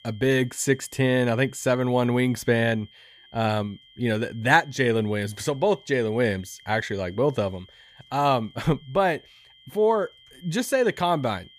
a big six ten, I think seven one wingspan. Um, you know th- that that Jalen Williams. So both Jalen Williams actually like both of them. Um, but for just say the combine,